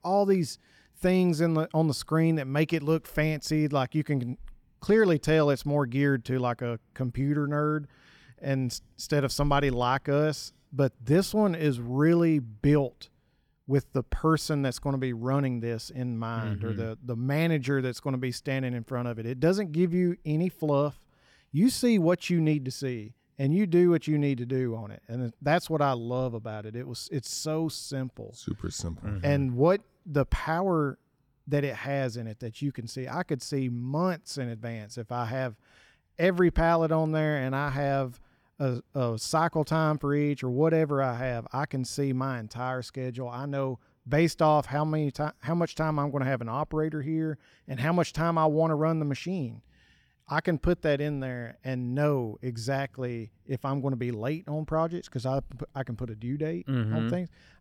all these things in the on the screen that make it look fancy. Like you can clearly tell it's more geared to like a computer nerd and st- instead of somebody like us. But this one is really built with the person that's going to be running this in mind, mm-hmm. or the the manager that's going to be standing in front of it. It doesn't give you any fluff. You see what you need to see. And you do what you need to do on it, and that's what I love about it. It was it's so simple, super simple. Mm-hmm. And what the power that it has in it that you can see. I could see months in advance if I have every pallet on there, and I have a, a cycle time for each or whatever I have. I can see my entire schedule. I know based off how many t- how much time I'm going to have an operator here, and how much time I want to run the machine. I can put that in there and know exactly if I'm gonna be late on projects because I I can put a due date mm-hmm. on things